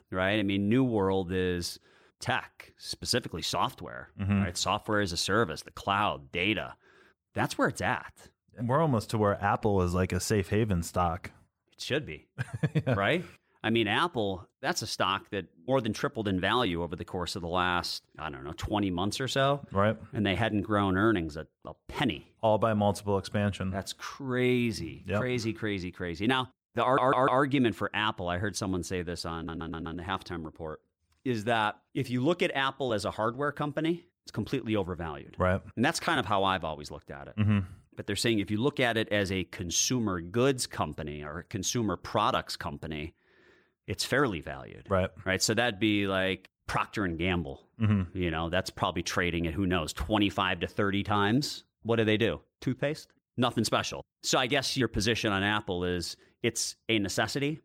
right I mean new world is Tech, specifically software. Mm-hmm. Right, software as a service, the cloud, data—that's where it's at. And we're almost to where Apple is like a safe haven stock. It should be, yeah. right? I mean, Apple—that's a stock that more than tripled in value over the course of the last—I don't know—twenty months or so, right? And they hadn't grown earnings a, a penny, all by multiple expansion. That's crazy, yep. crazy, crazy, crazy. Now the argument for Apple—I heard someone say this on the halftime report. Is that if you look at Apple as a hardware company, it's completely overvalued, right? And that's kind of how I've always looked at it. Mm-hmm. But they're saying if you look at it as a consumer goods company or a consumer products company, it's fairly valued, right? Right. So that'd be like Procter and Gamble. Mm-hmm. You know, that's probably trading at who knows twenty-five to thirty times. What do they do? Toothpaste? Nothing special. So I guess your position on Apple is it's a necessity.